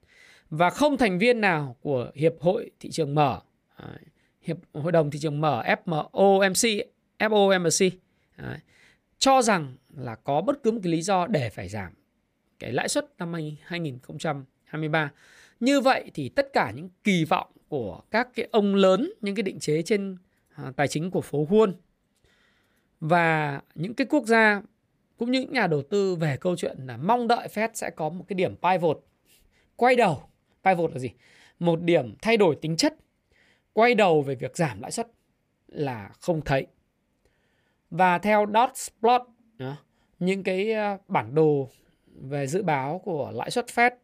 Và không thành viên nào của Hiệp hội Thị trường Mở, Hiệp hội đồng Thị trường Mở FOMC, FOMC cho rằng là có bất cứ một cái lý do để phải giảm cái lãi suất năm 2023. Như vậy thì tất cả những kỳ vọng của các cái ông lớn, những cái định chế trên tài chính của phố Huôn, và những cái quốc gia cũng như những nhà đầu tư về câu chuyện là mong đợi Fed sẽ có một cái điểm pivot quay đầu. Pivot là gì? Một điểm thay đổi tính chất. Quay đầu về việc giảm lãi suất là không thấy. Và theo dot plot những cái bản đồ về dự báo của lãi suất Fed